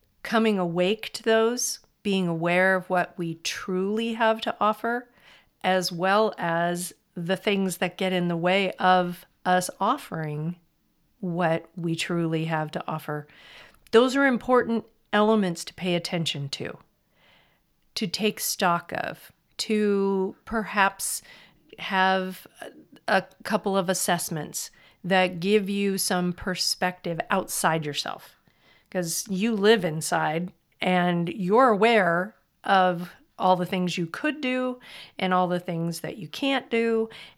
Coming awake to those, being aware of what we truly have to offer, as well as the things that get in the way of us offering what we truly have to offer. Those are important elements to pay attention to, to take stock of, to perhaps have a couple of assessments that give you some perspective outside yourself, because you live inside and you're aware of. All the things you could do and all the things that you can't do,